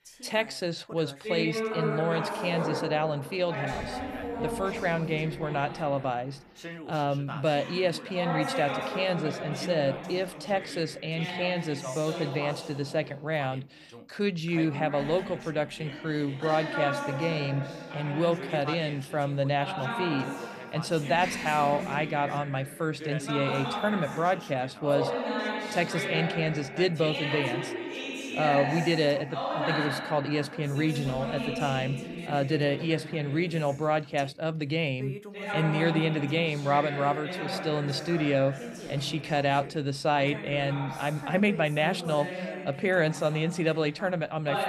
Texas was placed in Lawrence, Kansas at Allen Fieldhouse, the first round games were not televised. Um, but ESPN reached out to Kansas and said, if Texas and Kansas both advanced to the second round, could you have a local production crew broadcast the game and'll we'll cut in from the national feed? And so that's how I got on my first NCAA tournament broadcast was Texas and Kansas did both advance. Uh, we did a at the i think it was called espn regional at the time uh, did a espn regional broadcast of the game and near the end of the game robin roberts was still in the studio and she cut out to the site and i, I made my national appearance on the ncaa tournament on my